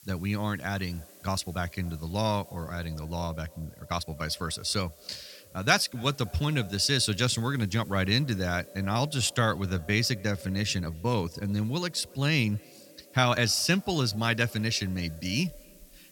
that we aren't adding gospel back into the law or adding the law back into the or gospel vice versa so uh, that's what the point of this is so Justin we're going to jump right into that and I'll just start with a basic definition of both and then we'll explain how as simple as my definition may be